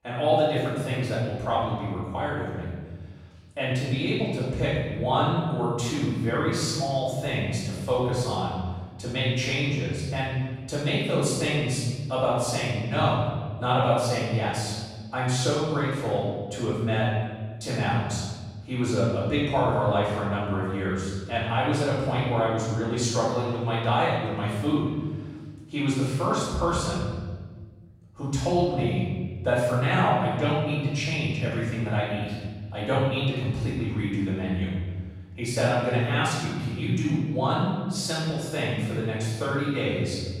and all the different things that will probably be required of me. And to be able to pick one or two very small things to focus on to make changes, and to make those things about saying no, not about saying yes. I'm so grateful to have met Tim Adams. He was a, a big part of our life for a number of years. And I was at a point where I was really struggling with my diet, with my food. He was the first person who told me that for now, I don't need to change everything that I eat. I don't need to completely redo the menu. He said, I'm going to ask you, can you do one simple thing for the next 30 days?